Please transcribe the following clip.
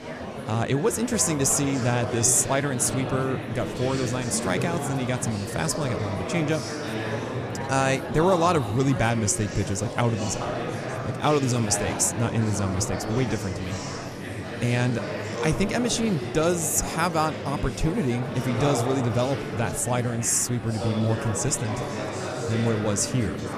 Uh, it was interesting to see that this slider and sweeper got four of those nine strikeouts, then he got some on the fastball, he got one on the changeup. Uh, there were a lot of really bad mistake pitches, like out of the zone, like out of the zone mistakes, not in the zone mistakes, way different to me. And... I think Emmachine does have an opportunity if he does really develop that slider and sweeper to be more consistent than what it was here.